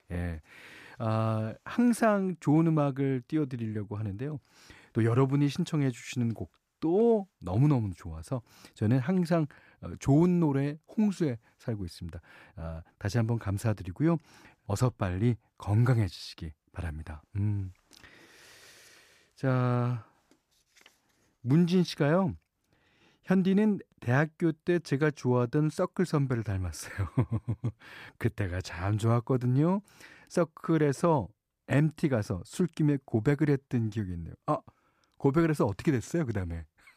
예. 아, 항상 좋은 음악을 띄워 드리려고 하는데요. 또 여러분이 신청해 주시는 곡도 너무너무 좋아서 저는 항상 좋은 노래 홍수에 살고 있습니다. 아, 다시 한번 감사드리고요. 어서 빨리 건강해지시기 바랍니다. 음. 자, 문진 씨가요, 현디는 대학교 때 제가 좋아하던 서클 선배를 닮았어요. 그때가 참 좋았거든요. 서클에서 MT 가서 술김에 고백을 했던 기억이 있네요. 아, 고백을 해서 어떻게 됐어요, 그 다음에?